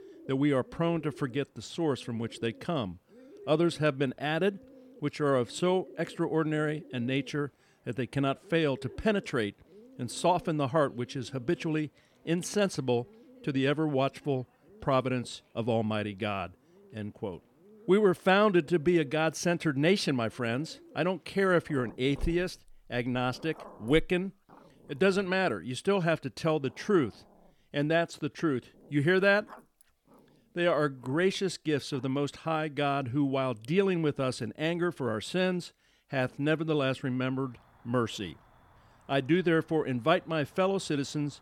that we are prone to forget the source from which they come others have been added which are of so extraordinary a nature that they cannot fail to penetrate and soften the heart which is habitually insensible to the ever-watchful providence of almighty god. End quote. we were founded to be a god-centered nation my friends i don't care if you're an atheist agnostic wiccan it doesn't matter you still have to tell the truth and that's the truth you hear that. They are gracious gifts of the Most High God, who, while dealing with us in anger for our sins, hath nevertheless remembered mercy. I do therefore invite my fellow citizens